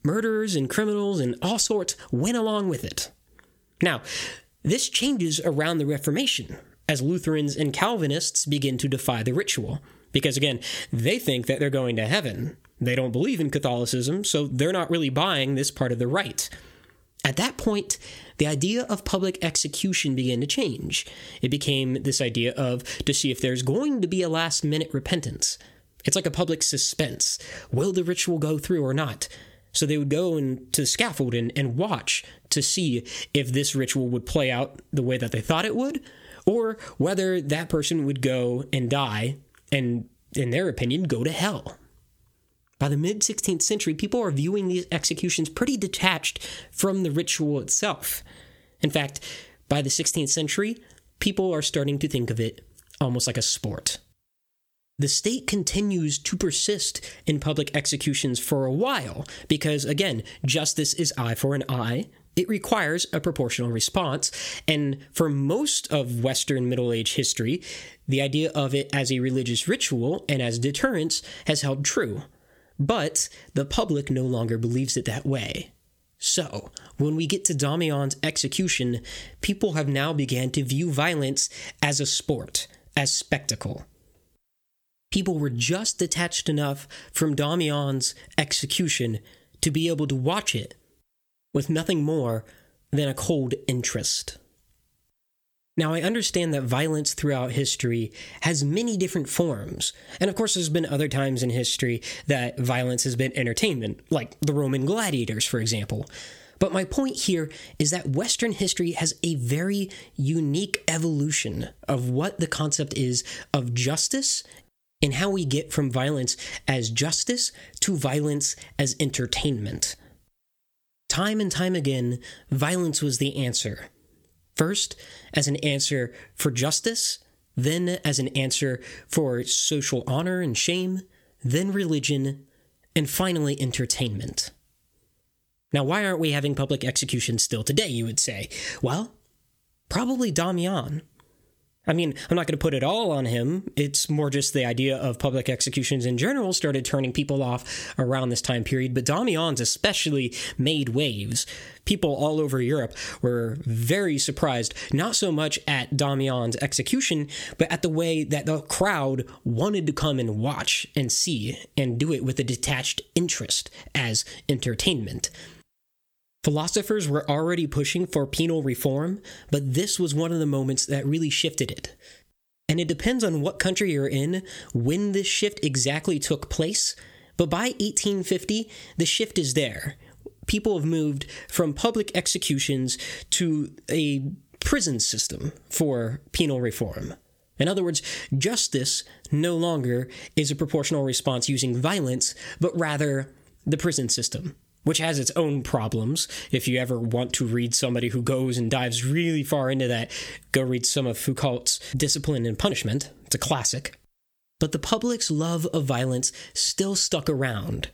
Murderers and criminals and all sorts went along with it. Now, this changes around the Reformation as Lutherans and Calvinists begin to defy the ritual. Because again, they think that they're going to heaven. They don't believe in Catholicism, so they're not really buying this part of the rite. At that point, the idea of public execution began to change. It became this idea of to see if there's going to be a last minute repentance. It's like a public suspense. Will the ritual go through or not? So, they would go to the scaffold and, and watch to see if this ritual would play out the way that they thought it would, or whether that person would go and die and, in their opinion, go to hell. By the mid 16th century, people are viewing these executions pretty detached from the ritual itself. In fact, by the 16th century, people are starting to think of it almost like a sport. The state continues to persist in public executions for a while because, again, justice is eye for an eye, it requires a proportional response, and for most of Western Middle Age history, the idea of it as a religious ritual and as deterrence has held true. But the public no longer believes it that way. So when we get to Damian's execution, people have now began to view violence as a sport, as spectacle. People were just detached enough from Damian's execution to be able to watch it with nothing more than a cold interest. Now, I understand that violence throughout history has many different forms, and of course, there's been other times in history that violence has been entertainment, like the Roman gladiators, for example. But my point here is that Western history has a very unique evolution of what the concept is of justice and how we get from violence as justice to violence as entertainment time and time again violence was the answer first as an answer for justice then as an answer for social honor and shame then religion and finally entertainment. now why aren't we having public executions still today you would say well probably damian. I mean, I'm not going to put it all on him. It's more just the idea of public executions in general started turning people off around this time period. But Damian's especially made waves. People all over Europe were very surprised, not so much at Damian's execution, but at the way that the crowd wanted to come and watch and see and do it with a detached interest as entertainment. Philosophers were already pushing for penal reform. But this was one of the moments that really shifted it. And it depends on what country you're in when this shift exactly took place, but by 1850, the shift is there. People have moved from public executions to a prison system for penal reform. In other words, justice no longer is a proportional response using violence, but rather the prison system. Which has its own problems. If you ever want to read somebody who goes and dives really far into that, go read some of Foucault's Discipline and Punishment. It's a classic. But the public's love of violence still stuck around.